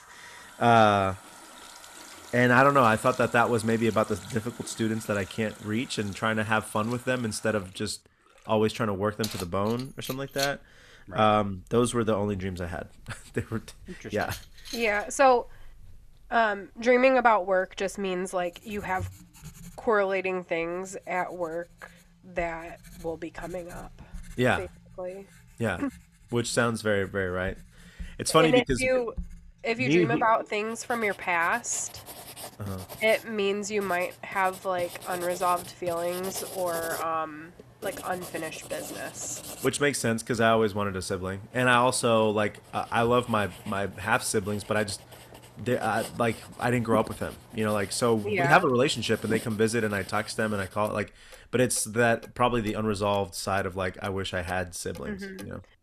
Uh and I don't know, I thought that that was maybe about the difficult students that I can't reach and trying to have fun with them instead of just always trying to work them to the bone or something like that. Right. Um those were the only dreams I had. they were t- Interesting. yeah. Yeah. So um dreaming about work just means like you have correlating things at work that will be coming up. Yeah. Basically. Yeah. Which sounds very very right. It's funny if because you- if you dream about things from your past, uh-huh. it means you might have like unresolved feelings or um like unfinished business. Which makes sense because I always wanted a sibling, and I also like I love my my half siblings, but I just they I, like I didn't grow up with them, you know. Like so yeah. we have a relationship, and they come visit, and I text them, and I call it like, but it's that probably the unresolved side of like I wish I had siblings, mm-hmm. you